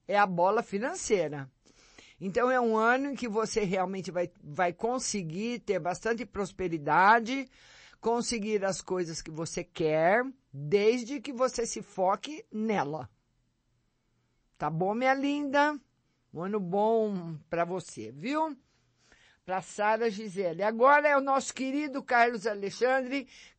é a bola financeira. Então, é um ano em que você realmente vai, vai conseguir ter bastante prosperidade, conseguir as coisas que você quer, desde que você se foque nela. Tá bom, minha linda? Um ano bom para você, viu? Para Sara Gisele. Agora é o nosso querido Carlos Alexandre.